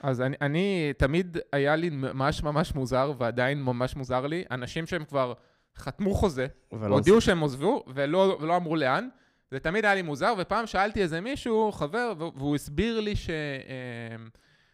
אז אני, אני תמיד היה לי ממש ממש מוזר, ועדיין ממש מוזר לי. אנשים שהם כבר... חתמו חוזה, הודיעו שהם עוזבו, ולא, ולא אמרו לאן. זה תמיד היה לי מוזר, ופעם שאלתי איזה מישהו, חבר, והוא הסביר לי ש...